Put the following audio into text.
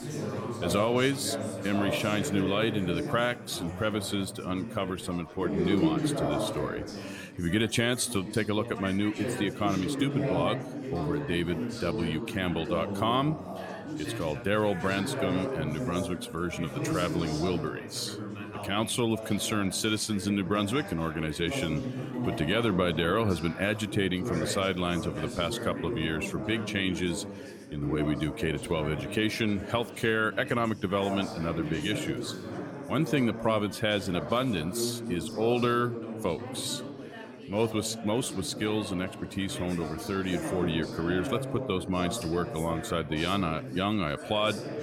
As always, Emery shines new light into the cracks and crevices to uncover some important nuance to this story. If you get a chance to take a look at my new It's the Economy Stupid blog over at davidwcampbell.com, it's called Daryl Branscombe and New Brunswick's version of the Traveling Wilburys. The Council of Concerned Citizens in New Brunswick, an organization put together by Daryl, has been agitating from the sidelines over the past couple of years for big changes in the way we do k-12 education healthcare, economic development and other big issues one thing the province has in abundance is older folks most with, most with skills and expertise honed over 30 and 40 year careers let's put those minds to work alongside the young i applaud